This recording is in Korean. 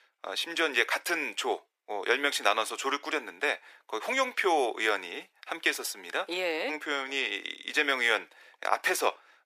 심지어 이제 같은 조. 10명씩 나눠서 조를 꾸렸는데, 거 홍용표 의원이 함께 했었습니다. 예. 홍용표 의원이 이재명 의원 앞에서